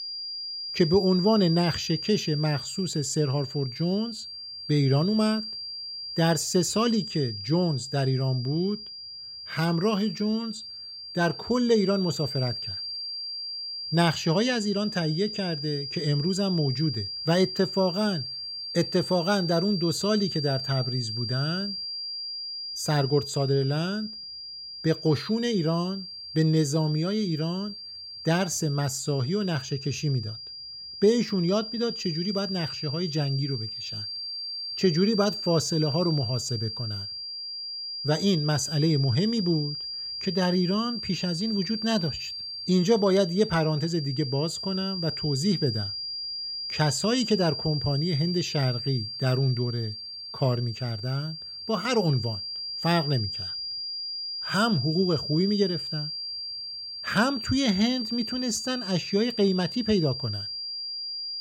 که به عنوان نقشکش مخصوص سر جونز به ایران اومد در سه سالی که جونز در ایران بود همراه جونز در کل ایران مسافرت کرد نقشههایی از ایران تهیه کرده که امروز هم موجوده و اتفاقا اتفاقا در اون دو سالی که در تبریز بودن سرگرد سادرلند به قشون ایران به نظامی های ایران درس مساحی و نقشه کشی میداد بهشون یاد میداد چجوری باید نقشه های جنگی رو بکشن چجوری باید فاصله ها رو محاسبه کنن و این مسئله مهمی بود که در ایران پیش از این وجود نداشت اینجا باید یه پرانتز دیگه باز کنم و توضیح بدم کسایی که در کمپانی هند شرقی در اون دوره کار میکردن با هر عنوان فرق نمیکرد هم حقوق خوبی میگرفتن هم توی هند میتونستن اشیای قیمتی پیدا کنن